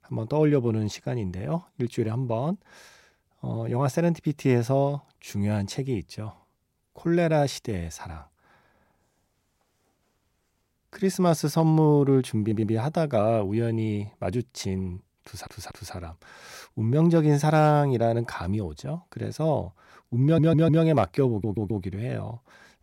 한번 떠올려보는 시간인데요. 일주일에 한번. 어, 영화 세렌디피티에서 중요한 책이 있죠. 콜레라 시대의 사랑. 크리스마스 선물을 준비하다가 우연히 마주친 두 사람. 운명적인 사랑이라는 감이 오죠. 그래서 운명에 맡겨 보기로 해요.